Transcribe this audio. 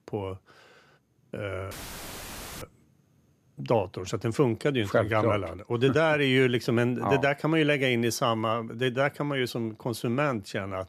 på eh, datorn så att den funkade ju inte med gamla laddaren. Och det där är ju liksom, en, ja. det där kan man ju lägga in i samma, det där kan man ju som konsument känna